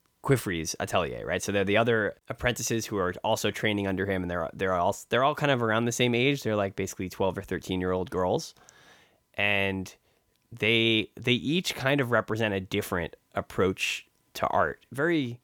Quiffrey's atelier, right? So they're the other apprentices who are also training under him, and they're they're all they're all kind of around the same age. They're like basically twelve or thirteen year old girls, and they they each kind of represent a different approach. To art, very